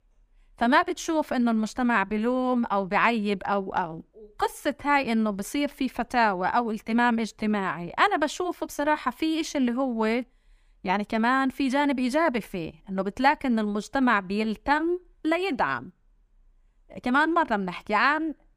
فما بتشوف انه المجتمع بلوم او بعيب او او قصة هاي انه بصير في فتاوى او التمام اجتماعي انا بشوفه بصراحة في إشي اللي هو يعني كمان في جانب ايجابي فيه انه بتلاقي ان المجتمع بيلتم ليدعم كمان مرة بنحكي عن